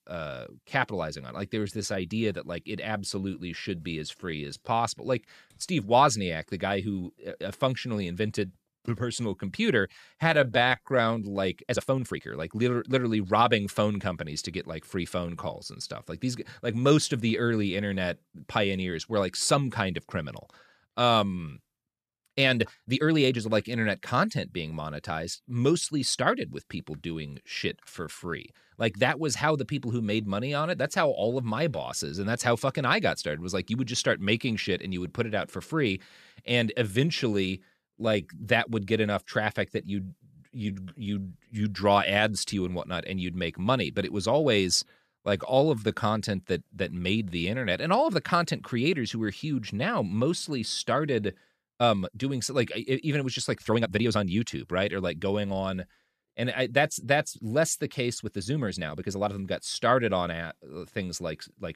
capitalizing on it. like there was this idea that like it absolutely should be as free as possible. Like, Steve Wozniak, the guy who uh, functionally invented the personal computer, had a background like as a phone freaker, like literally robbing phone companies to get like free phone calls and stuff. Like, these like most of the early internet pioneers were like some kind of criminal. Um, and the early ages of like internet content being monetized mostly started with people doing shit for free like that was how the people who made money on it that's how all of my bosses and that's how fucking I got started was like you would just start making shit and you would put it out for free and eventually like that would get enough traffic that you you'd you'd you'd draw ads to you and whatnot and you'd make money but it was always like all of the content that that made the internet and all of the content creators who are huge now mostly started um, doing so like, even it was just like throwing up videos on YouTube, right. Or like going on. And I, that's, that's less the case with the zoomers now, because a lot of them got started on at, uh, things like,